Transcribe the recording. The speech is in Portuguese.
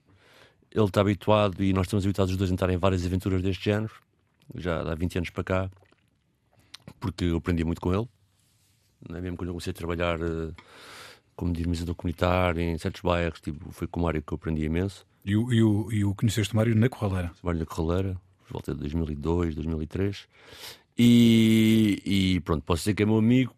ele está habituado, e nós estamos habituados os dois a entrar em várias aventuras deste género, já há 20 anos para cá, porque eu aprendi muito com ele. Não é mesmo quando eu comecei a trabalhar, como diz um do Comunitário, em certos bairros, tipo, foi com o Mário que eu aprendi imenso. E o, e o, e o conheceste o Mário na Corralheira? Na volta de 2002, 2003. E, e pronto, posso dizer que é meu amigo,